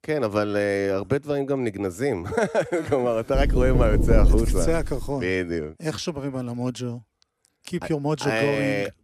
כן, אבל אה, הרבה דברים גם נגנזים. כלומר, אתה רק רואה מה יוצא החוצה. את קצה הקרחון. בדיוק. איך שומרים על המוג'ו? "'Keep your Mojo' going.'" I, I,